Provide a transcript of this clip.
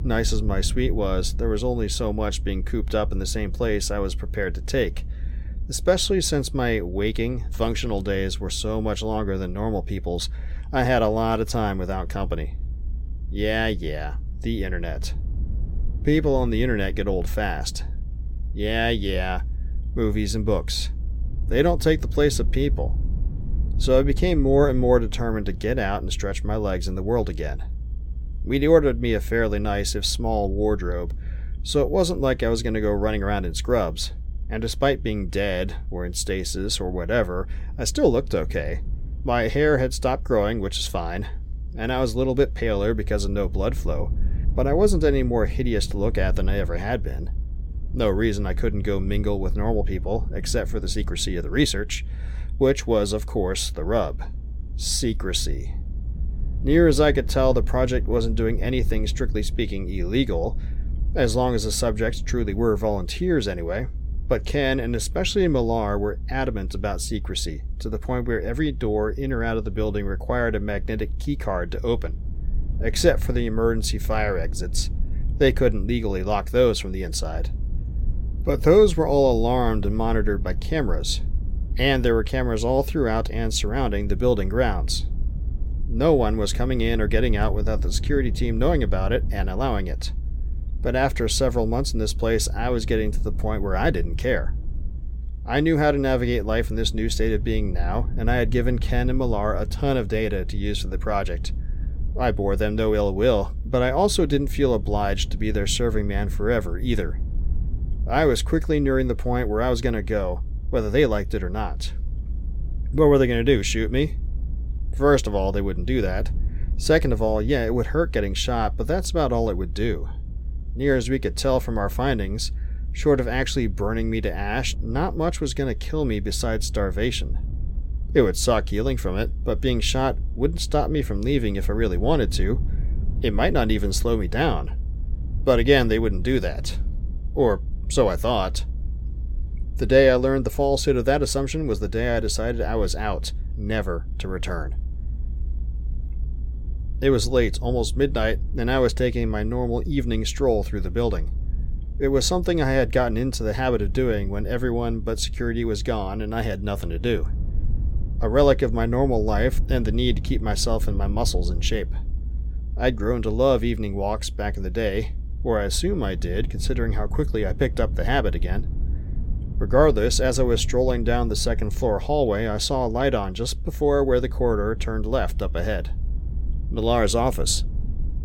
Nice as my suite was, there was only so much being cooped up in the same place I was prepared to take. Especially since my waking functional days were so much longer than normal people's, I had a lot of time without company. Yeah, yeah, the internet. People on the internet get old fast. Yeah, yeah, movies and books. They don't take the place of people. So I became more and more determined to get out and stretch my legs in the world again. We ordered me a fairly nice, if small, wardrobe, so it wasn't like I was going to go running around in scrubs. And despite being dead, or in stasis, or whatever, I still looked okay. My hair had stopped growing, which is fine, and I was a little bit paler because of no blood flow, but I wasn't any more hideous to look at than I ever had been. No reason I couldn't go mingle with normal people, except for the secrecy of the research, which was, of course, the rub. Secrecy. Near as I could tell, the project wasn't doing anything, strictly speaking, illegal, as long as the subjects truly were volunteers, anyway. But Ken and especially Millar were adamant about secrecy, to the point where every door in or out of the building required a magnetic keycard to open. Except for the emergency fire exits, they couldn't legally lock those from the inside. But those were all alarmed and monitored by cameras, and there were cameras all throughout and surrounding the building grounds. No one was coming in or getting out without the security team knowing about it and allowing it. But after several months in this place, I was getting to the point where I didn't care. I knew how to navigate life in this new state of being now, and I had given Ken and Millar a ton of data to use for the project. I bore them no ill will, but I also didn't feel obliged to be their serving man forever, either. I was quickly nearing the point where I was going to go, whether they liked it or not. What were they going to do, shoot me? First of all, they wouldn't do that. Second of all, yeah, it would hurt getting shot, but that's about all it would do. Near as we could tell from our findings, short of actually burning me to ash, not much was going to kill me besides starvation. It would suck healing from it, but being shot wouldn't stop me from leaving if I really wanted to. It might not even slow me down. But again, they wouldn't do that. Or so I thought. The day I learned the falsehood of that assumption was the day I decided I was out, never to return. It was late, almost midnight, and I was taking my normal evening stroll through the building. It was something I had gotten into the habit of doing when everyone but security was gone and I had nothing to do. A relic of my normal life and the need to keep myself and my muscles in shape. I'd grown to love evening walks back in the day, or I assume I did, considering how quickly I picked up the habit again. Regardless, as I was strolling down the second floor hallway, I saw a light on just before where the corridor turned left up ahead. Millar's office.